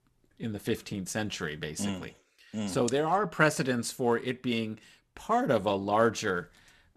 in the fifteenth century, basically. Mm. Mm. So there are precedents for it being part of a larger uh,